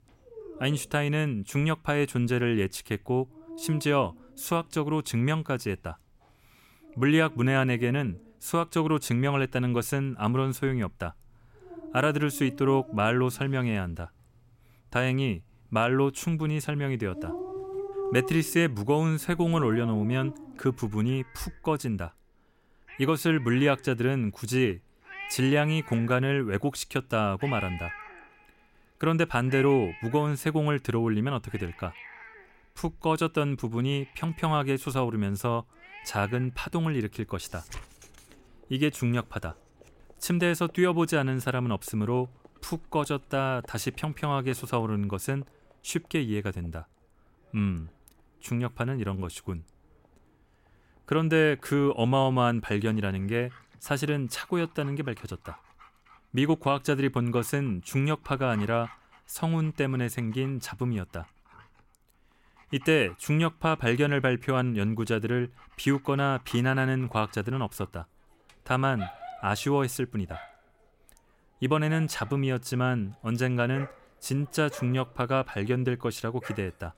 아인슈타인은 중력파의 존재를 예측했고 심지어 수학적으로 증명까지 했다. 물리학 문해한에게는 수학적으로 증명을 했다는 것은 아무런 소용이 없다. 알아들을 수 있도록 말로 설명해야 한다. 다행히 말로 충분히 설명이 되었다. 매트리스에 무거운 쇠공을 올려놓으면 그 부분이 푹 꺼진다. 이것을 물리학자들은 굳이 질량이 공간을 왜곡시켰다고 말한다. 그런데 반대로 무거운 세공을 들어올리면 어떻게 될까? 푹 꺼졌던 부분이 평평하게 솟아오르면서 작은 파동을 일으킬 것이다. 이게 중력파다. 침대에서 뛰어보지 않은 사람은 없으므로 푹 꺼졌다 다시 평평하게 솟아오르는 것은 쉽게 이해가 된다. 음, 중력파는 이런 것이군. 그런데 그 어마어마한 발견이라는 게 사실은 착오였다는 게 밝혀졌다. 미국 과학자들이 본 것은 중력파가 아니라 성운 때문에 생긴 잡음이었다. 이때 중력파 발견을 발표한 연구자들을 비웃거나 비난하는 과학자들은 없었다. 다만 아쉬워했을 뿐이다. 이번에는 잡음이었지만 언젠가는 진짜 중력파가 발견될 것이라고 기대했다.